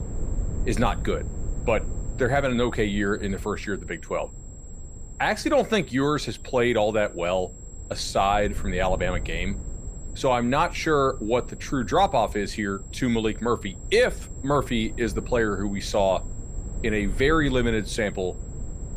is not good but they're having an okay year in the first year of the Big 12. I actually don't think yours has played all that well aside from the Alabama game. So I'm not sure what the true drop off is here to Malik Murphy, if Murphy is the player who we saw in a very limited sample